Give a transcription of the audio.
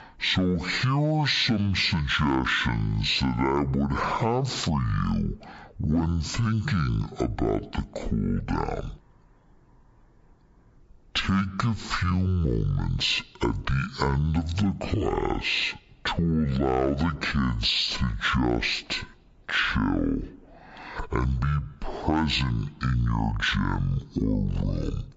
So, here are some suggestions that I would have for you when thinking about the cool down. Take a few moments at the end of the class to allow the kids to just chill and be present in your gym or room.